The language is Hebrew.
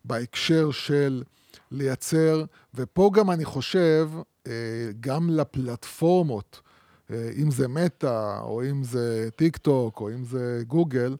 בהקשר של לייצר, ופה גם אני חושב, גם לפלטפורמות, אם זה מטא, או אם זה טיק-טוק, או אם זה גוגל,